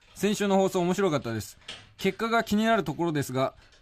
先週の放送面白かったです。結果が気になるところですが